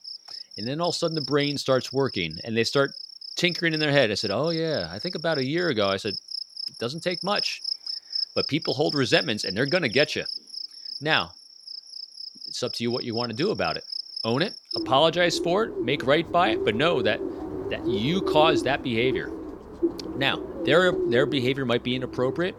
And then all of a sudden the brain starts working and they start tinkering in their head. I said, "Oh yeah, I think about a year ago I said, it doesn't take much, but people hold resentments and they're going to get you." Now, it's up to you what you want to do about it. Own it, apologize for it, make right by it, but know that that you caused that behavior. Now, their their behavior might be inappropriate